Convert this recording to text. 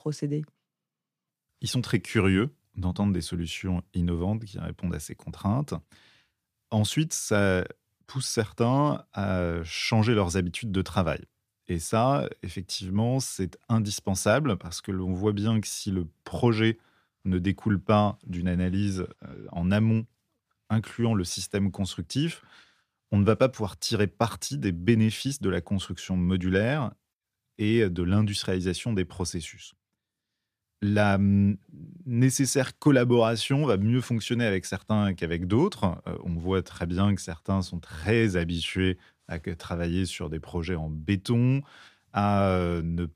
Ils sont très curieux d'entendre des solutions innovantes qui répondent à ces contraintes. Ensuite, ça pousse certains à changer leurs habitudes de travail. Et ça, effectivement, c'est indispensable parce que l'on voit bien que si le projet ne découle pas d'une analyse en amont incluant le système constructif, on ne va pas pouvoir tirer parti des bénéfices de la construction modulaire et de l'industrialisation des processus. La nécessaire collaboration va mieux fonctionner avec certains qu'avec d'autres. On voit très bien que certains sont très habitués à travailler sur des projets en béton, à ne